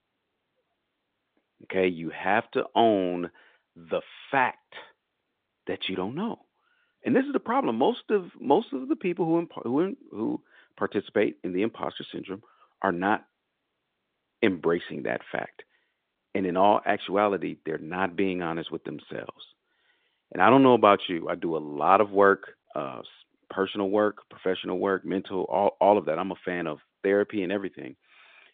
okay you have to own the fact that you don't know and this is the problem most of most of the people who who, who participate in the imposter syndrome are not embracing that fact and in all actuality they're not being honest with themselves and i don't know about you i do a lot of work uh personal work professional work mental all, all of that i'm a fan of therapy and everything